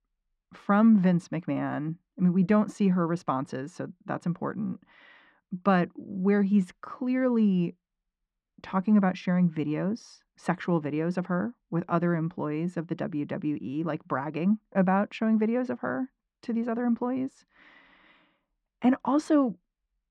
from Vince McMahon I mean, we don't see her responses, so that's important. But where he's clearly talking about sharing videos, sexual videos of her with other employees of the WWE, like bragging about showing videos of her to these other employees, and also